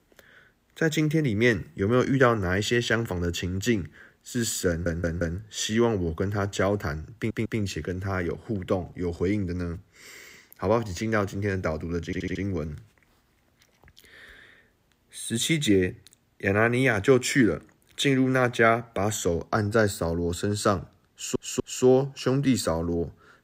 ？在今天里面有没有遇到哪一些相仿的情境，是神希望我跟他交谈，并且跟他有互动、有回应的呢？好吧，好？起进到今天的导读的经文。十七节，亚拿尼亚就去了，进入那家，把手按在扫罗身上，说：“兄弟扫罗